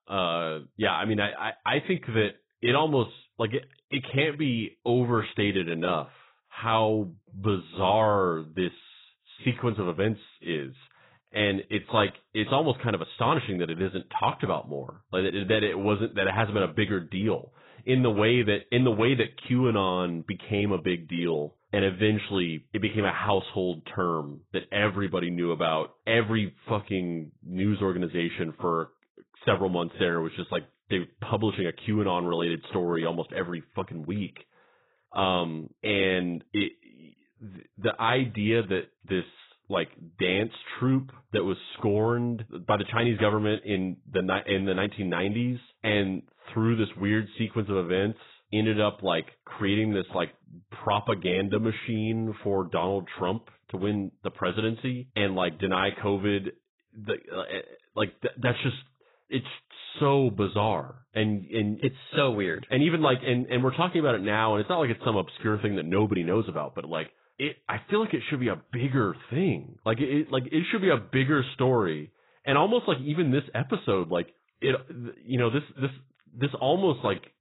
yeah. I mean, I I, I think that it almost like it, it can't be overstated enough how bizarre this sequence of events is and it's like it's almost kind of astonishing that it isn't talked about more like that it wasn't that it hasn't been a bigger deal in the way that in the way that qAnon became a big deal and eventually it became a household term that everybody knew about every fucking news organization for Several months there was just like they were publishing a QAnon related story almost every fucking week, um, and it the idea that this like dance troupe that was scorned by the Chinese government in the ni- in the 1990s and through this weird sequence of events ended up like creating this like propaganda machine for Donald Trump to win the presidency and like deny COVID. The uh, like th- that's just. It's so bizarre. And and it's so weird. And even like and, and we're talking about it now and it's not like it's some obscure thing that nobody knows about, but like it I feel like it should be a bigger thing. Like it like it should be a bigger story. And almost like even this episode, like it you know, this this this almost like